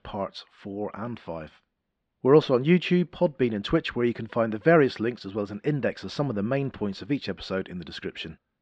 Parts 4 and 5. We're also on YouTube, Podbean and Twitch where you can find the various links as well as an index of some of the main points of each episode in the description.